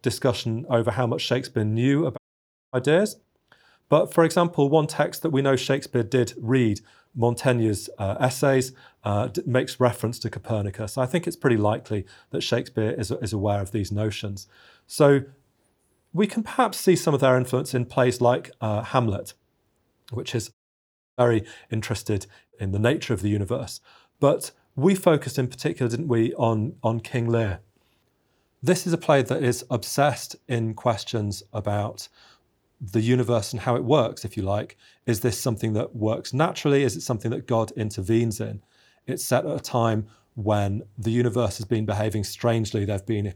discussion over how much Shakespeare knew about ideas. But, for example, one text that we know Shakespeare did read, Montaigne's uh, essays, uh, d- makes reference to Copernicus. I think it's pretty likely that Shakespeare is, is aware of these notions. So, we can perhaps see some of their influence in plays like uh, Hamlet which is very interested in the nature of the universe. but we focused in particular, didn't we, on, on king lear. this is a play that is obsessed in questions about the universe and how it works, if you like. is this something that works naturally? is it something that god intervenes in? it's set at a time when the universe has been behaving strangely. there have been